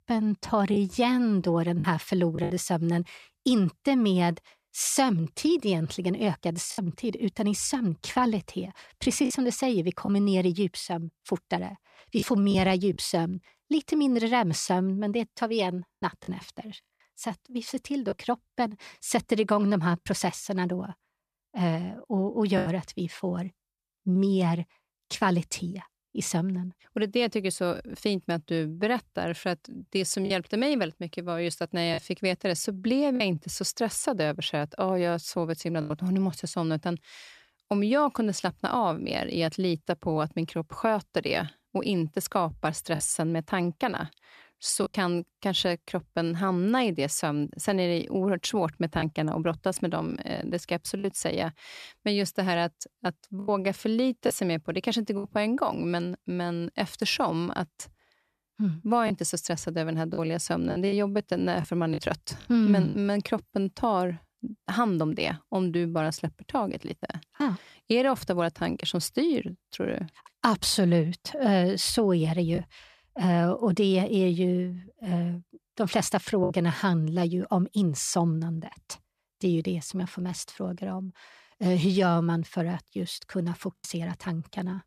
tar igen då den här förlorade sömnen. Inte med sömntid egentligen, ökad sömtid utan i sömnkvalitet. Precis som du säger, vi kommer ner i djupsömn fortare. Vi får mera djupsömn, lite mindre remsömn men det tar vi igen natten efter. Så att vi ser till att kroppen sätter igång de här processerna då, eh, och, och gör att vi får mer kvalitet i sömnen. Och det är det jag tycker är så fint med att du berättar. För att det som hjälpte mig väldigt mycket var just att när jag fick veta det så blev jag inte så stressad över så här, att oh, jag sovit så himla dåligt oh, nu måste jag somna. Utan om jag kunde slappna av mer i att lita på att min kropp sköter det och inte skapar stressen med tankarna så kan kanske kroppen hamna i det sömnen. Sen är det oerhört svårt med tankarna och brottas med dem, det ska jag absolut säga. Men just det här att, att våga förlita sig mer på, det kanske inte går på en gång, men, men eftersom. att Var inte så stressad över den här dåliga sömnen. Det är jobbigt när för man är trött, mm. men, men kroppen tar hand om det, om du bara släpper taget lite. Ah. Är det ofta våra tankar som styr, tror du? Absolut, så är det ju. Uh, och det är ju, uh, de flesta frågorna handlar ju om insomnandet. Det är ju det som jag får mest frågor om. Uh, hur gör man för att just kunna fokusera tankarna